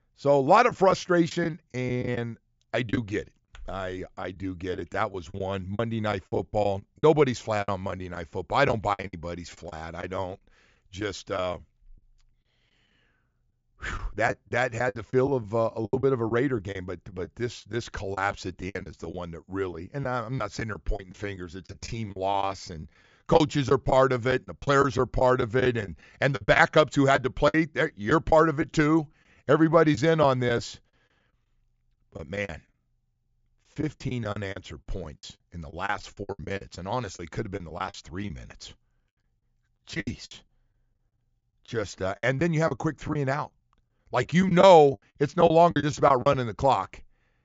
So a lot of frustration, and I do get it. I I do get it. That was one Monday Night Football. Nobody's flat on Monday Night Football. I don't buy anybody's flat. I don't. Just uh, whew, that that had the feel of a, a little bit of a Raider game, but but this this collapse at the end is the one that really. And I'm not sitting here pointing fingers. It's a team loss, and coaches are part of it, and the players are part of it, and and the backups who had to play. You're part of it too everybody's in on this but man fifteen unanswered points in the last four minutes and honestly it could have been the last three minutes jeez. just uh and then you have a quick three and out like you know it's no longer just about running the clock